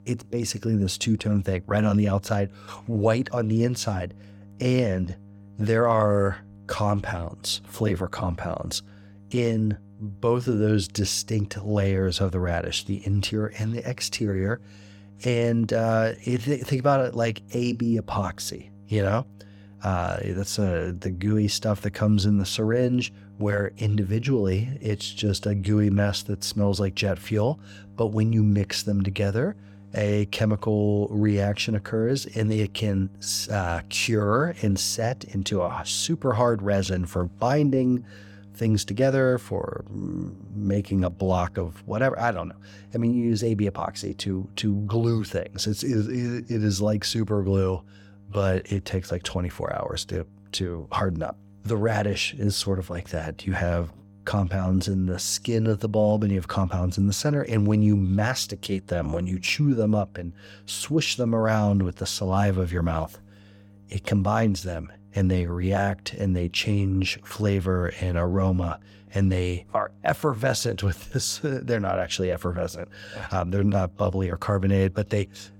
it's basically this two-tone thing, red on the outside, white on the inside. And there are Compounds, flavor compounds in both of those distinct layers of the radish, the interior and the exterior. And uh, think about it like AB epoxy, you know? Uh, that's a, the gooey stuff that comes in the syringe, where individually it's just a gooey mess that smells like jet fuel. But when you mix them together, a chemical reaction occurs, and it can uh, cure and set into a super hard resin for binding things together, for making a block of whatever. I don't know. I mean, you use AB epoxy to to glue things. It's, it's, it is like super glue, but it takes like 24 hours to to harden up. The radish is sort of like that. You have compounds in the skin of the bulb and you have compounds in the center and when you masticate them when you chew them up and swish them around with the saliva of your mouth it combines them and they react and they change flavor and aroma and they are effervescent with this they're not actually effervescent um, they're not bubbly or carbonated but they